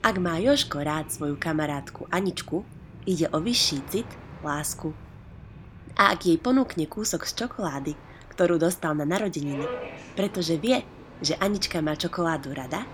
Ak má Jožko rád svoju kamarátku Aničku, ide o vyšší cit, lásku. A ak jej ponúkne kúsok z čokolády, ktorú dostal na narodeniny, pretože vie, že Anička má čokoládu rada,